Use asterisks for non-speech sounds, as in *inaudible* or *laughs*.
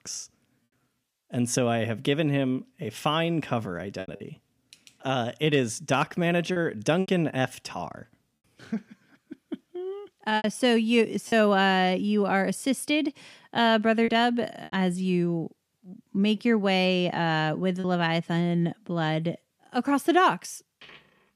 And so, I have given him a fine cover identity. Uh, it is Dock Manager Duncan F. Tar. *laughs* uh, so you, so uh, you are assisted, uh, Brother Dub, as you make your way uh, with the Leviathan blood across the docks.